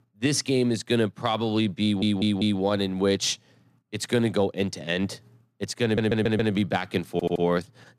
this game is going to probably be one in which it's going to go end to end it's going to be back and forth